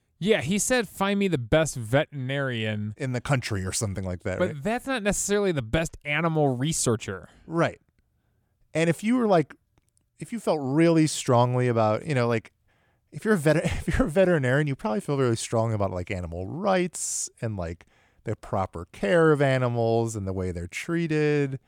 yeah, he said, find me the best veterinarian in the country, or something like that. But right? that's not necessarily the best animal researcher, right? And if you were like, if you felt really strongly about, you know, like, if you're a veter- if you're a veterinarian, you probably feel really strong about like animal rights and like the proper care of animals and the way they're treated.